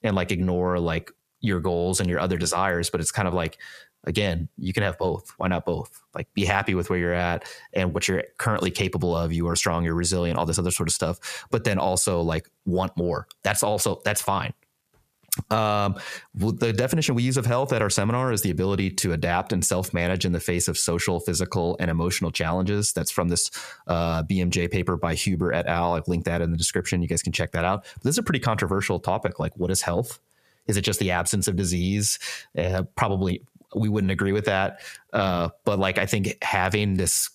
and like ignore like your goals and your other desires, but it's kind of like, again, you can have both. Why not both? Like be happy with where you're at and what you're currently capable of. You are strong. You're resilient. All this other sort of stuff. But then also like want more. That's also that's fine. Um, well, the definition we use of health at our seminar is the ability to adapt and self manage in the face of social, physical, and emotional challenges. That's from this uh, BMJ paper by Huber et al. I've linked that in the description. You guys can check that out. This is a pretty controversial topic. Like, what is health? Is it just the absence of disease? Uh, probably we wouldn't agree with that. Uh, but like i think having this